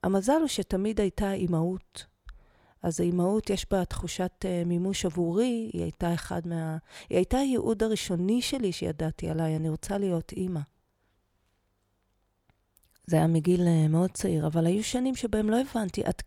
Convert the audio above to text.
המזל הוא שתמיד הייתה אימהות. אז האימהות יש בה תחושת מימוש עבורי, היא הייתה אחד מה... היא הייתה הייעוד הראשוני שלי שידעתי עליי, אני רוצה להיות אימא. זה היה מגיל מאוד צעיר, אבל היו שנים שבהם לא הבנתי עד